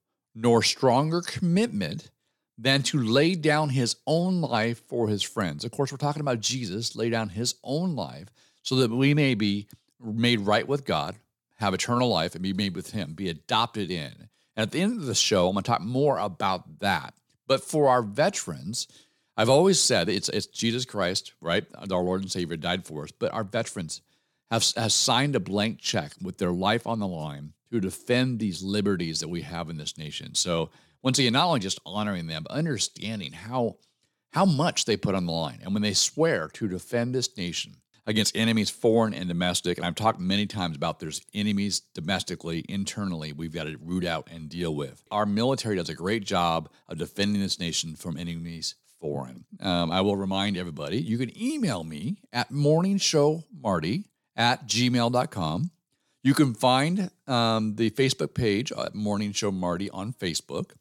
nor stronger commitment than to lay down his own life for his friends. Of course, we're talking about Jesus lay down his own life so that we may be made right with God, have eternal life, and be made with him, be adopted in. And at the end of the show, I'm gonna talk more about that. But for our veterans, i've always said it's it's jesus christ, right? our lord and savior died for us, but our veterans have, have signed a blank check with their life on the line to defend these liberties that we have in this nation. so once again, not only just honoring them, but understanding how, how much they put on the line and when they swear to defend this nation against enemies foreign and domestic. and i've talked many times about there's enemies domestically, internally. we've got to root out and deal with. our military does a great job of defending this nation from enemies. Boring. Um, I will remind everybody you can email me at morningshowmarty at gmail.com. You can find um, the Facebook page at Morning Show Marty on Facebook.